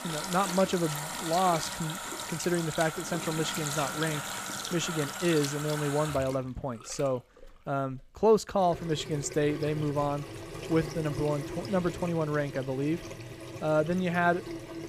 you know, not much of a loss com- considering the fact that Central Michigan is not ranked. Michigan is, and they only won by 11 points. So um, close call for Michigan State. They move on with the number one, tw- number 21 rank, I believe. Uh, then you had